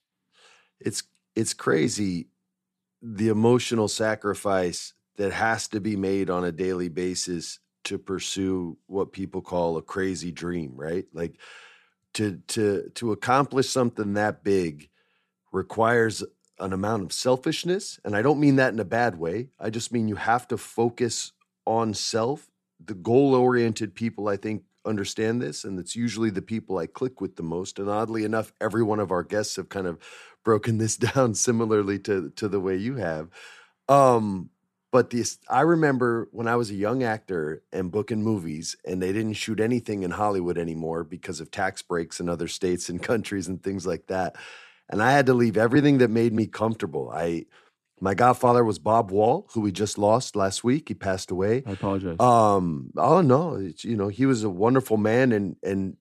It's it's crazy the emotional sacrifice that has to be made on a daily basis to pursue what people call a crazy dream, right? Like to to to accomplish something that big requires. An amount of selfishness, and I don't mean that in a bad way. I just mean you have to focus on self. The goal-oriented people, I think, understand this, and it's usually the people I click with the most. And oddly enough, every one of our guests have kind of broken this down similarly to to the way you have. Um, but the I remember when I was a young actor and booking movies, and they didn't shoot anything in Hollywood anymore because of tax breaks in other states and countries and things like that and i had to leave everything that made me comfortable i my godfather was bob wall who we just lost last week he passed away i apologize um oh no you know he was a wonderful man and and